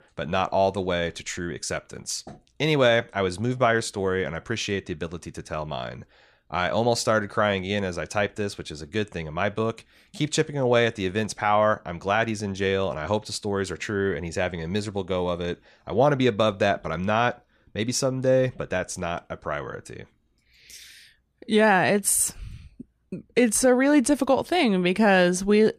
but not all the way to true acceptance. Anyway, I was moved by your story and I appreciate the ability to tell mine i almost started crying again as i typed this which is a good thing in my book keep chipping away at the event's power i'm glad he's in jail and i hope the stories are true and he's having a miserable go of it i want to be above that but i'm not maybe someday but that's not a priority yeah it's it's a really difficult thing because we